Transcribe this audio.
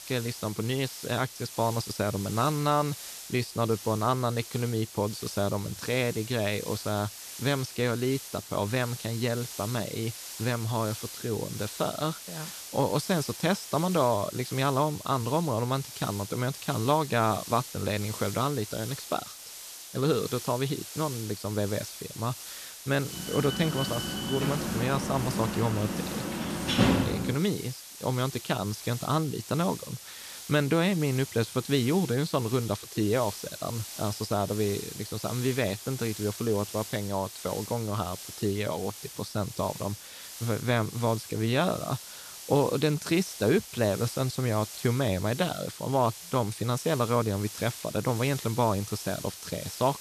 lyssnar man på och så säger de en annan. Lyssnar du på en annan ekonomipodd så säger de en tredje grej och så vem ska jag lita på? Vem kan hjälpa mig? Vem har jag förtroende för? Yeah. Och, och sen så testar man då liksom i alla om, andra områden om man inte kan något. Om jag inte kan laga vattenledning själv, då anlitar jag en expert. Eller hur? Då tar vi hit någon liksom, VVS-firma. Men, och då tänker man så här, borde man inte kunna göra samma sak i området? Ekonomi. Om jag inte kan, ska jag inte anlita någon. Men då är min upplevelse, för att vi gjorde en sån runda för tio år sedan, alltså så här, där vi liksom så här, vi vet inte riktigt, vi har förlorat våra pengar två gånger här på 10 år, och 80 procent av dem. V- vem, vad ska vi göra? Och den trista upplevelsen som jag tog med mig därifrån var att de finansiella rådgivarna vi träffade, de var egentligen bara intresserade av tre